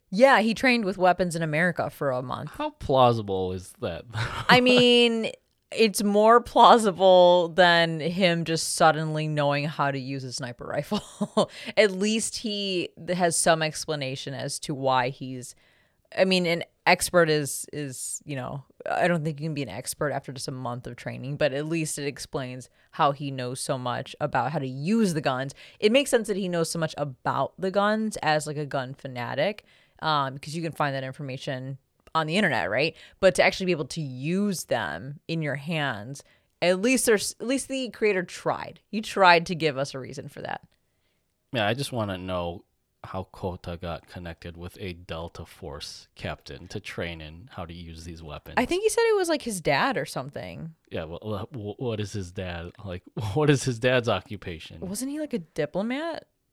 Yeah, he trained with weapons in America for a month. How plausible is that? I mean, it's more plausible than him just suddenly knowing how to use a sniper rifle. At least he has some explanation as to why he's i mean an expert is is you know i don't think you can be an expert after just a month of training but at least it explains how he knows so much about how to use the guns it makes sense that he knows so much about the guns as like a gun fanatic because um, you can find that information on the internet right but to actually be able to use them in your hands at least there's at least the creator tried you tried to give us a reason for that yeah i just want to know how kota got connected with a delta force captain to train in how to use these weapons i think he said it was like his dad or something yeah well what is his dad like what is his dad's occupation wasn't he like a diplomat